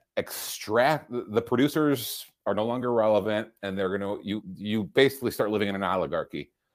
extract the, the producers are no longer relevant and they're going to you you basically start living in an oligarchy